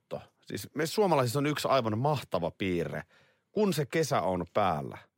Siis me suomalaisissa on yksi aivan mahtava piirre, kun se kesä on päällä.